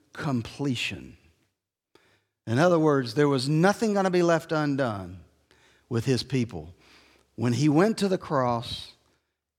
completion. In other words, there was nothing going to be left undone with his people. When he went to the cross,